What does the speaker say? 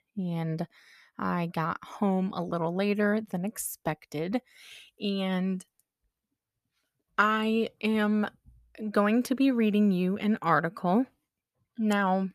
and i got home a little later than expected and i am going to be reading you an article now